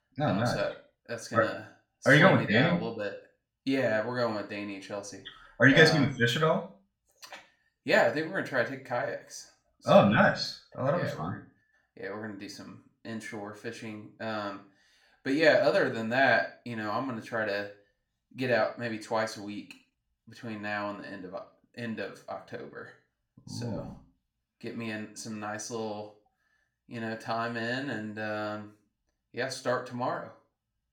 No. Um, nice. so that's going to, are you going me with down Danny a little bit? Yeah, we're going with Danny, and Chelsea. Are you guys uh, going to fish at all? Yeah, I think we're going to try to take kayaks. So, oh, nice! That'll be fun. Yeah, we're going to do some inshore fishing. Um, but yeah, other than that, you know, I'm going to try to get out maybe twice a week between now and the end of end of October. Ooh. So get me in some nice little, you know, time in, and um, yeah, start tomorrow.